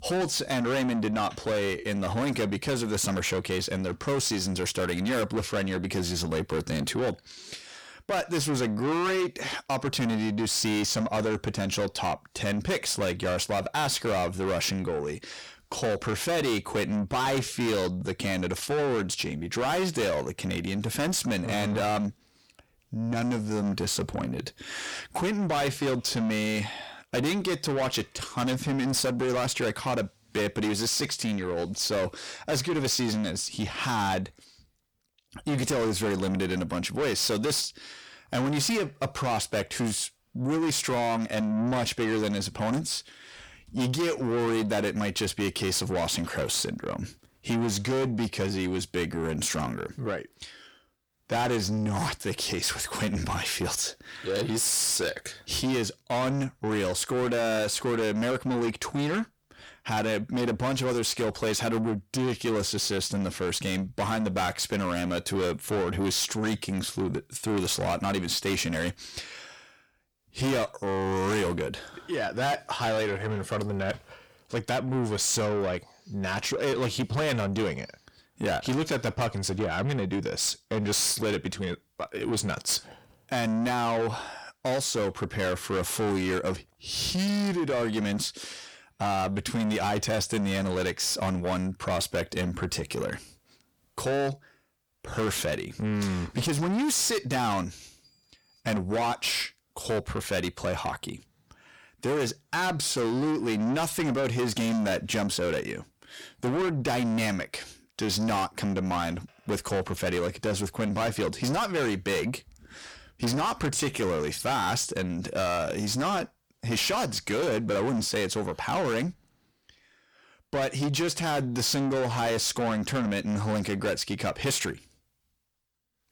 Holtz and Raymond did not play in the Halinka because of the summer showcase and their pro seasons are starting in Europe. Lafreniere because he's a late birthday and too old. But this was a great opportunity to see some other potential top 10 picks like Yaroslav Askarov, the Russian goalie, Cole Perfetti, Quinton Byfield, the Canada forwards, Jamie Drysdale, the Canadian defenseman, mm-hmm. and um, none of them disappointed. Quinton Byfield to me... I didn't get to watch a ton of him in Sudbury last year. I caught a bit, but he was a 16 year old. So, as good of a season as he had, you could tell he was very limited in a bunch of ways. So, this, and when you see a, a prospect who's really strong and much bigger than his opponents, you get worried that it might just be a case of Lawson kraus syndrome. He was good because he was bigger and stronger. Right that is not the case with quentin byfield yeah he's sick he is unreal scored a scored a Merrick malik tweener had a made a bunch of other skill plays had a ridiculous assist in the first game behind the back spinorama to a forward who was streaking through the, through the slot not even stationary he uh, real good yeah that highlighted him in front of the net like that move was so like natural it, like he planned on doing it yeah he looked at the puck and said yeah i'm going to do this and just slid it between it. it was nuts and now also prepare for a full year of heated arguments uh, between the eye test and the analytics on one prospect in particular cole perfetti mm. because when you sit down and watch cole perfetti play hockey there is absolutely nothing about his game that jumps out at you the word dynamic Does not come to mind with Cole Perfetti like it does with Quentin Byfield. He's not very big. He's not particularly fast. And uh, he's not. His shot's good, but I wouldn't say it's overpowering. But he just had the single highest scoring tournament in Halinka Gretzky Cup history.